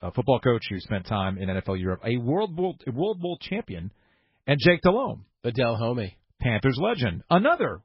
football coach who spent time in NFL Europe, a World Bowl a World Bowl champion, and Jake Delhomme, Adele Homey. Panthers legend, another